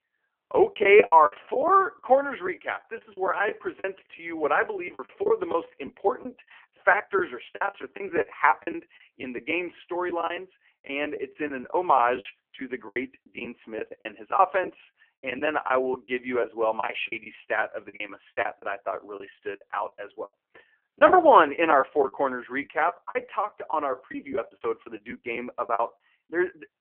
Okay, our Four Corners recap. This is where I present to you what I believe are four of the most important factors or stats or things that happened in the game's storylines. And it's in an homage to the great Dean Smith and his offense. And then I will give you as well my shady stat of the game, a stat that I thought really stood out as well. Number one in our Four Corners recap, I talked on our preview episode for the Duke game about